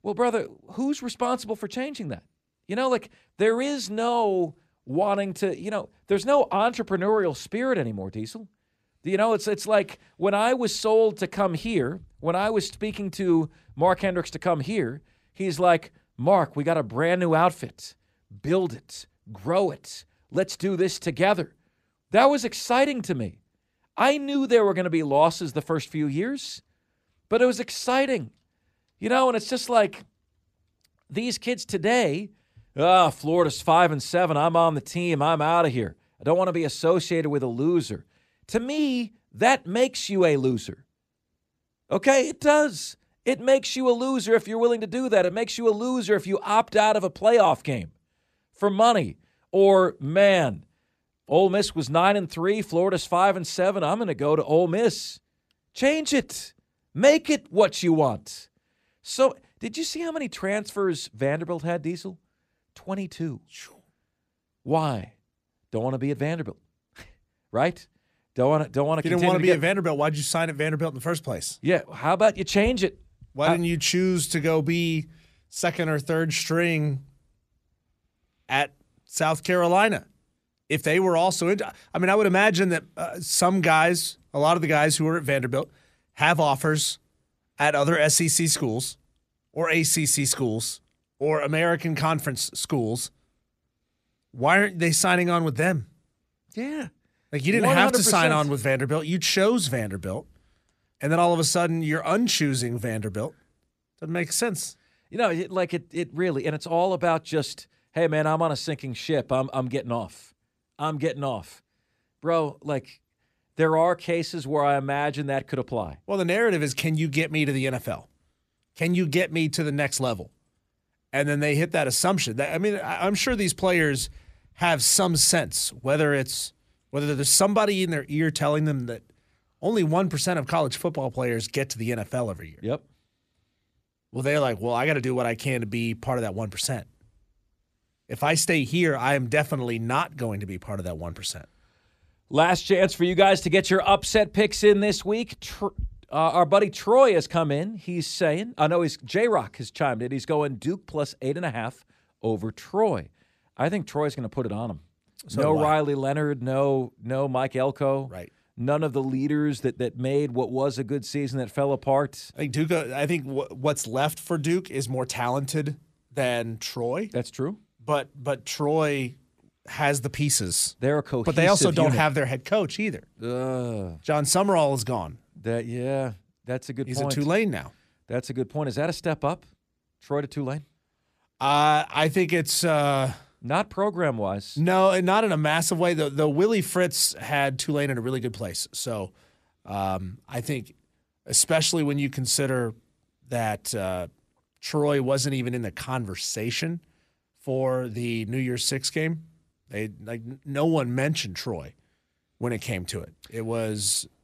well brother who's responsible for changing that you know like there is no wanting to you know there's no entrepreneurial spirit anymore diesel you know it's it's like when i was sold to come here when i was speaking to mark hendricks to come here he's like mark we got a brand new outfit build it grow it let's do this together that was exciting to me i knew there were going to be losses the first few years but it was exciting. You know, and it's just like these kids today. Ah, oh, Florida's five and seven. I'm on the team. I'm out of here. I don't want to be associated with a loser. To me, that makes you a loser. Okay, it does. It makes you a loser if you're willing to do that. It makes you a loser if you opt out of a playoff game for money. Or, man, Ole Miss was nine and three. Florida's five and seven. I'm going to go to Ole Miss. Change it. Make it what you want. So, did you see how many transfers Vanderbilt had diesel? 22. Why? Don't want to be at Vanderbilt, right? Don't want don't to keep You didn't want to be at Vanderbilt. Why'd you sign at Vanderbilt in the first place? Yeah. How about you change it? Why I... didn't you choose to go be second or third string at South Carolina? If they were also. Into... I mean, I would imagine that uh, some guys, a lot of the guys who were at Vanderbilt, have offers at other SEC schools, or ACC schools, or American Conference schools. Why aren't they signing on with them? Yeah, like you didn't 100%. have to sign on with Vanderbilt. You chose Vanderbilt, and then all of a sudden you're unchoosing Vanderbilt. Doesn't make sense. You know, it, like it. It really, and it's all about just, hey man, I'm on a sinking ship. I'm, I'm getting off. I'm getting off, bro. Like there are cases where i imagine that could apply well the narrative is can you get me to the nfl can you get me to the next level and then they hit that assumption that, i mean i'm sure these players have some sense whether it's whether there's somebody in their ear telling them that only 1% of college football players get to the nfl every year yep well they're like well i got to do what i can to be part of that 1% if i stay here i am definitely not going to be part of that 1% Last chance for you guys to get your upset picks in this week. Tr- uh, our buddy Troy has come in. He's saying, "I uh, know he's J Rock has chimed in. He's going Duke plus eight and a half over Troy. I think Troy's going to put it on him. So no Riley I. Leonard. No, no Mike Elko. Right. None of the leaders that that made what was a good season that fell apart. I think Duke. I think w- what's left for Duke is more talented than Troy. That's true. But but Troy." has the pieces. They're a cohesive But they also don't unit. have their head coach either. Uh, John Summerall is gone. That, yeah, that's a good He's point. He's a two-lane now. That's a good point. Is that a step up, Troy to two-lane? Uh, I think it's... Uh, not program-wise. No, not in a massive way. The, the Willie Fritz had two-lane in a really good place. So um, I think especially when you consider that uh, Troy wasn't even in the conversation for the New Year's Six game. They, like no one mentioned Troy when it came to it. It was